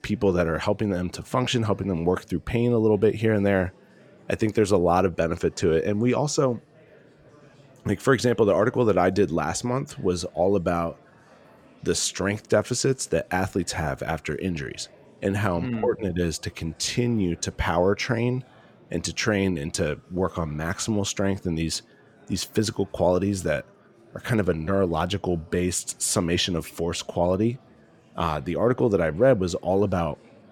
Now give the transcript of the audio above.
people that are helping them to function helping them work through pain a little bit here and there i think there's a lot of benefit to it and we also like for example the article that I did last month was all about the strength deficits that athletes have after injuries, and how important mm. it is to continue to power train and to train and to work on maximal strength and these these physical qualities that are kind of a neurological based summation of force quality. Uh, the article that I read was all about